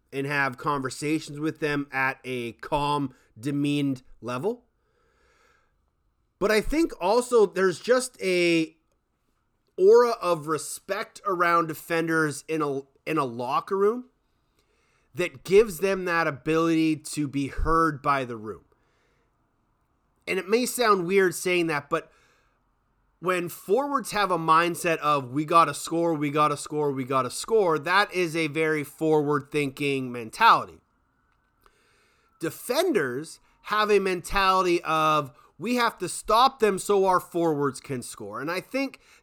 and have conversations with them at a calm, demeaned level. But I think also there's just a aura of respect around defenders in a in a locker room that gives them that ability to be heard by the room. And it may sound weird saying that, but when forwards have a mindset of we got to score, we got to score, we got to score, that is a very forward-thinking mentality. Defenders have a mentality of we have to stop them so our forwards can score and i think